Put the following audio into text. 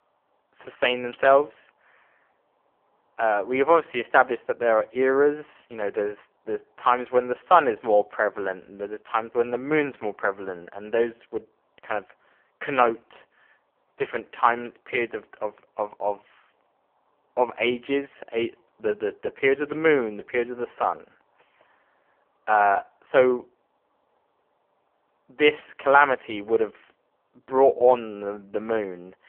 sustain themselves. Uh, we have obviously established that there are eras. You know, there's there's times when the sun is more prevalent, and there's times when the moon's more prevalent, and those would kind of connote different time periods of of of, of of ages, a, the the the periods of the moon, the periods of the sun. Uh, so, this calamity would have brought on the, the moon